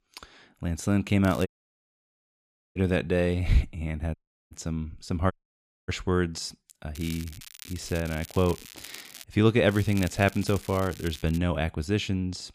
Lance Lynn came out later that day and had some some harsh words. Uh, he he said, and I quote: "If you look at everything that's happened so far, there's been no acquisitions."